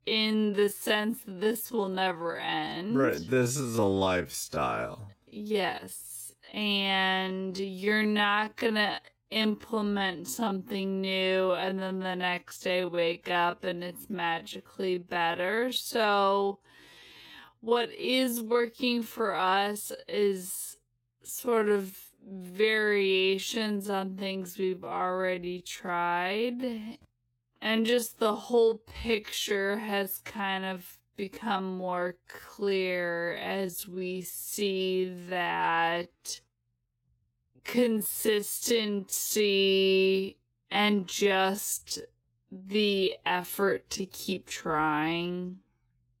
in the sense that this will never end. Right, this is a lifestyle. Yes, and you're not going to implement something new and then the next day wake up and it's magically better. So, what is working for us is sort of variations on things we've already tried, and just the whole picture has kind of become more clear as we see that consistency and just the effort to keep trying